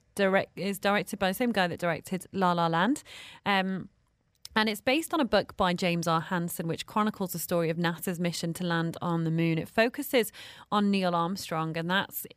direct is directed by the same guy that directed La La Land, um, and it's based on a book by James R Hansen, which chronicles the story of NASA's mission to land on the moon. It focuses on Neil Armstrong, and that's